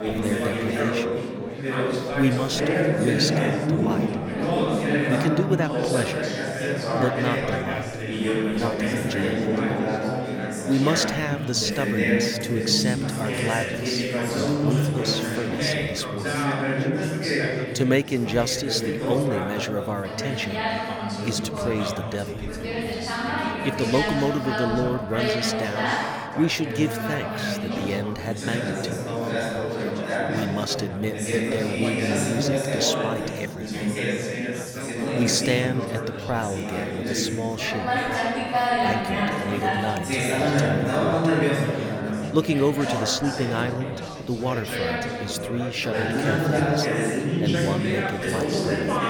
of their deprivation. We must risk delight. We can do without pleasure, but not delight, not enjoyment. We must have the stubbornness to accept our gladness in the ruthless furnace of this world. To make injustice the only measure of our attention is to praise the devil. If the locomotive of the Lord runs us down, we should give thanks that the end had magnitude. We must admit that there will be music despite everything. We stand at the prow again of a small ship, anchored late at night in the tiny port. Looking over to the sleeping island, the waterfront is three shuttered cafes and one naked light burning.